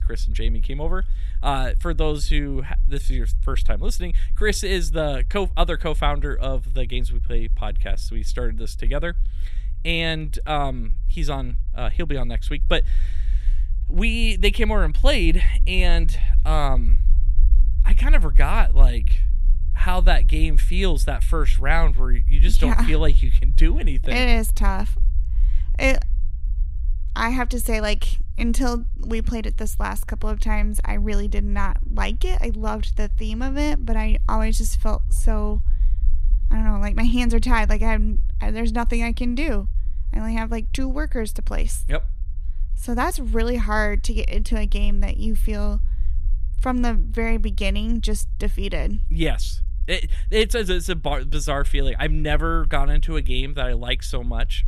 Chris and Jamie came over. Uh, for those who ha- this is your first time listening, Chris is the co other co founder of the Games We Play podcast. So we started this together. And um, he's on. Uh, he'll be on next week. But we they came over and played, and um, I kind of forgot like how that game feels that first round where you just yeah. don't feel like you can do anything. It is tough. It. I have to say, like until we played it this last couple of times, I really did not like it. I loved the theme of it, but I always just felt so. I don't know. Like my hands are tied. Like I'm. I, there's nothing I can do. I only have like two workers to place. Yep. So that's really hard to get into a game that you feel from the very beginning just defeated. Yes, it's it's a, it's a bar- bizarre feeling. I've never gone into a game that I like so much.